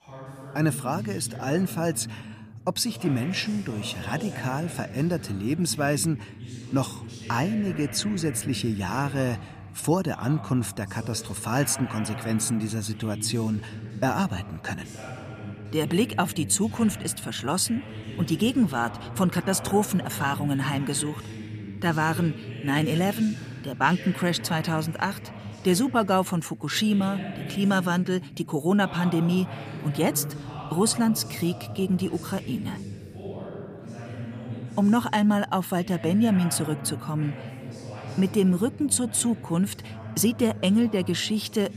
Eine Frage ist allenfalls, ob sich die Menschen durch radikal veränderte Lebensweisen noch einige zusätzliche Jahre vor der Ankunft der katastrophalsten Konsequenzen dieser Situation erarbeiten können. Der Blick auf die Zukunft ist verschlossen und die Gegenwart von Katastrophenerfahrungen heimgesucht. Da waren 9-11, der Bankencrash 2008, der Supergau von Fukushima, der Klimawandel, die Corona-Pandemie und jetzt. Russlands Krieg gegen die Ukraine. Um noch einmal auf Walter Benjamin zurückzukommen. Mit dem Rücken zur Zukunft sieht der Engel der Geschichte